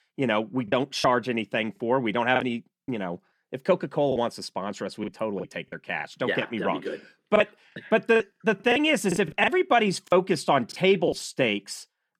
you know, we don't charge anything for. We don't have any, you know, if Coca-Cola wants to sponsor us, we'd totally take their cash. Don't yeah, get me that'd wrong. Be good. But, but the, the thing is, is if everybody's focused on table stakes,